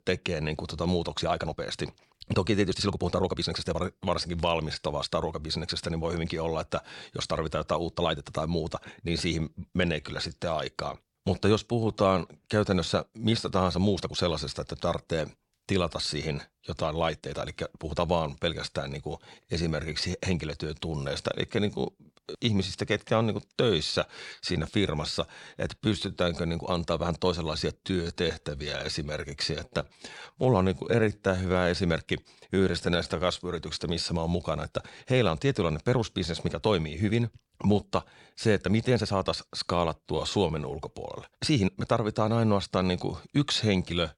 tekemään niin kuin, tuota muutoksia aika nopeasti – Toki tietysti silloin kun puhutaan ruokabisneksestä ja varsinkin valmistavasta ruokabisneksestä, niin voi hyvinkin olla, että jos tarvitaan jotain uutta laitetta tai muuta, niin siihen menee kyllä sitten aikaa. Mutta jos puhutaan käytännössä mistä tahansa muusta kuin sellaisesta, että tarvitsee tilata siihen jotain laitteita, eli puhutaan vaan pelkästään niinku esimerkiksi tunneista. eli niinku ihmisistä, ketkä on niinku töissä siinä firmassa, että pystytäänkö niinku antaa vähän toisenlaisia työtehtäviä esimerkiksi. Että mulla on niinku erittäin hyvä esimerkki yhdestä näistä kasvuyrityksistä, missä mä oon mukana, että heillä on tietynlainen perusbisnes, mikä toimii hyvin, mutta se, että miten se saataisiin skaalattua Suomen ulkopuolelle. Siihen me tarvitaan ainoastaan niinku yksi henkilö